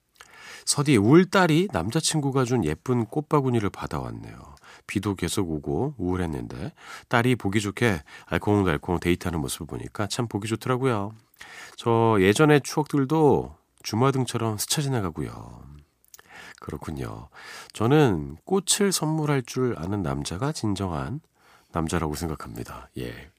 서디 울 딸이 남자친구가 준 예쁜 꽃바구니를 받아왔네요. 비도 계속 오고 우울했는데 딸이 보기 좋게 알콩달콩 알코옹 데이트하는 모습을 보니까 참 보기 좋더라고요. 저 예전의 추억들도 주마등처럼 스쳐 지나가고요. 그렇군요. 저는 꽃을 선물할 줄 아는 남자가 진정한 남자라고 생각합니다. 예,